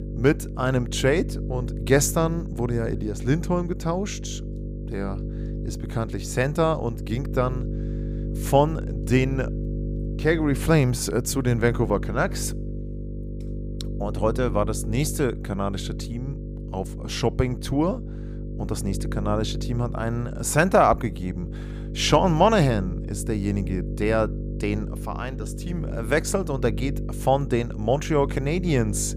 mit einem Trade und gestern wurde ja Elias Lindholm getauscht. Der ist bekanntlich Center und ging dann von den Calgary Flames zu den Vancouver Canucks. Und heute war das nächste kanadische Team auf Shopping-Tour und das nächste kanadische Team hat einen Center abgegeben. Sean Monaghan ist derjenige, der. Den Verein, das Team wechselt und er geht von den Montreal Canadiens